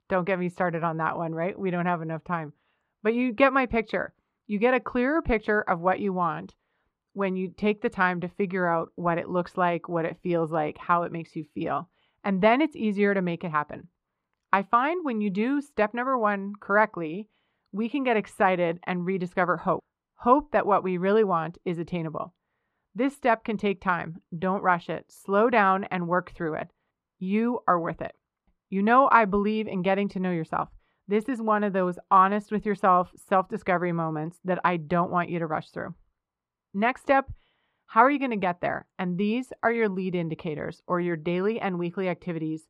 Don't get me started on that one, right? We don't have enough time. But you get my picture. You get a clearer picture of what you want when you take the time to figure out what it looks like, what it feels like, how it makes you feel. And then it's easier to make it happen. I find when you do step number one correctly, we can get excited and rediscover hope hope that what we really want is attainable. This step can take time. Don't rush it. Slow down and work through it. You are worth it. You know, I believe in getting to know yourself. This is one of those honest with yourself self discovery moments that I don't want you to rush through. Next step, how are you going to get there? And these are your lead indicators or your daily and weekly activities,